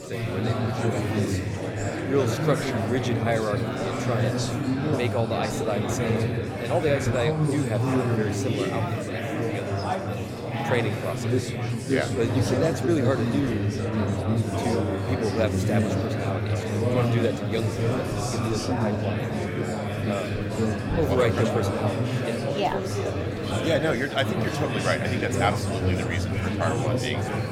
thing where they mm-hmm. put you through this real structured rigid hierarchy and try and like make all the Aes Sedai the same. And, and all the Aes Sedai do have kind of very similar outlook when they come out the other end of the training process. Mm-hmm. Yeah. But you can, that's really hard to do to people who have established personalities. You know, you want to do that to young people, like get them into the pipeline, uh, overwrite well, their personalities. Yeah, While well, yeah. they're personable. Yeah, no, you're I think you're totally right. I think that's absolutely the reason for Tarlon being